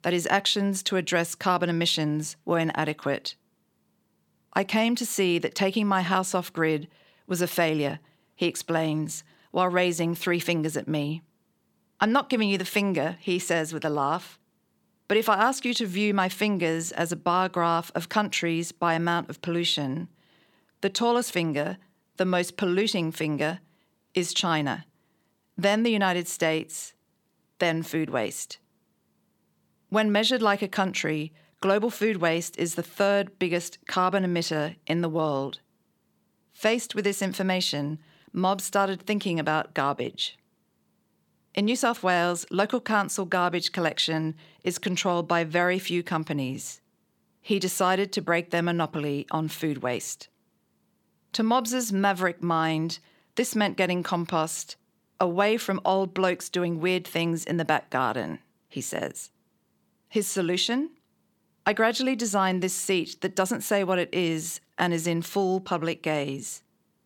that his actions to address carbon emissions were inadequate. I came to see that taking my house off grid was a failure, he explains, while raising three fingers at me. I'm not giving you the finger, he says with a laugh. But if I ask you to view my fingers as a bar graph of countries by amount of pollution, the tallest finger, the most polluting finger, is China, then the United States, then food waste. When measured like a country, global food waste is the third biggest carbon emitter in the world. Faced with this information, mobs started thinking about garbage. In New South Wales, local council garbage collection is controlled by very few companies. He decided to break their monopoly on food waste. To Mobbs's maverick mind, this meant getting compost away from old blokes doing weird things in the back garden, he says. His solution? I gradually designed this seat that doesn't say what it is and is in full public gaze.